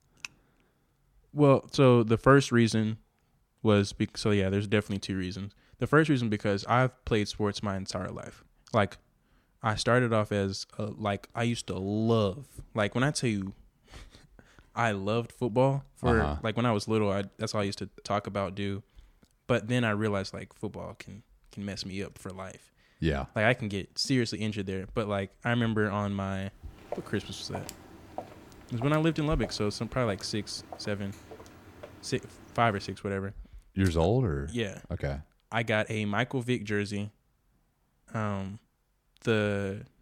Well, so the first reason was because, so yeah, there's definitely two reasons. The first reason, because I've played sports my entire life. Like I started off as a, like, I used to love, like when I tell you I loved football for uh-huh. like when I was little, I, that's all I used to talk about do. But then I realized like football can, can mess me up for life. Yeah. Like I can get seriously injured there. But like, I remember on my, what Christmas was that? It was when I lived in Lubbock, so some probably like six, seven, six, five or six, whatever. Years old, or yeah. Okay. I got a Michael Vick jersey, um, the